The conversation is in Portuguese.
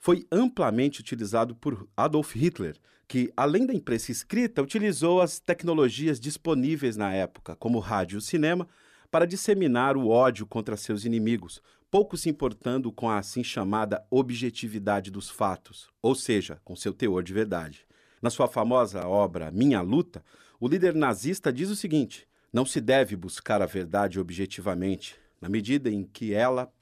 foi amplamente utilizado por Adolf Hitler, que, além da imprensa escrita, utilizou as tecnologias disponíveis na época, como rádio e cinema, para disseminar o ódio contra seus inimigos, pouco se importando com a assim chamada objetividade dos fatos, ou seja, com seu teor de verdade. Na sua famosa obra Minha Luta, o líder nazista diz o seguinte. Não se deve buscar a verdade objetivamente, na medida em que ela